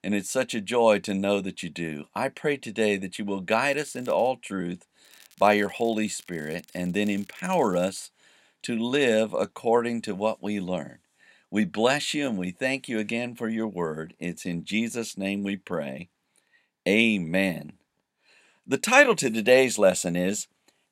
and it's such a joy to know that you do. I pray today that you will guide us into all truth by your Holy Spirit and then empower us. To live according to what we learn. We bless you and we thank you again for your word. It's in Jesus' name we pray. Amen. The title to today's lesson is